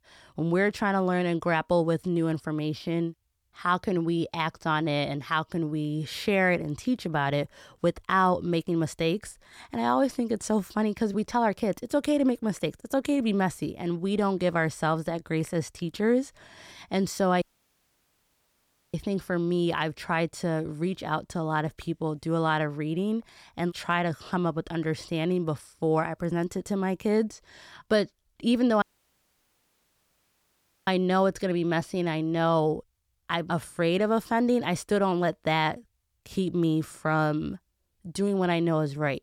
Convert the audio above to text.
when we're trying to learn and grapple with new information how can we act on it and how can we share it and teach about it without making mistakes? And I always think it's so funny because we tell our kids it's okay to make mistakes, it's okay to be messy. And we don't give ourselves that grace as teachers. And so I think for me, I've tried to reach out to a lot of people, do a lot of reading, and try to come up with understanding before I present it to my kids. But even though I know it's going to be messy and I know I'm afraid of offending, I still don't let that. Keep me from doing what I know is